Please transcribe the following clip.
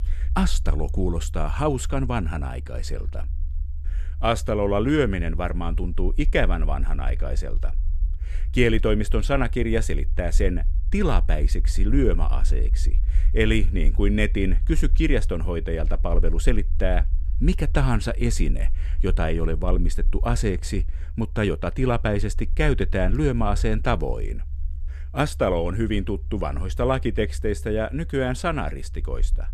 Astalo kuulostaa hauskan vanhanaikaiselta. Astalolla lyöminen varmaan tuntuu ikävän vanhanaikaiselta. Kielitoimiston sanakirja selittää sen tilapäiseksi lyömäaseeksi. Eli niin kuin netin kysy kirjastonhoitajalta palvelu selittää, mikä tahansa esine, jota ei ole valmistettu aseeksi, mutta jota tilapäisesti käytetään lyömäaseen tavoin. Astalo on hyvin tuttu vanhoista lakiteksteistä ja nykyään sanaristikoista.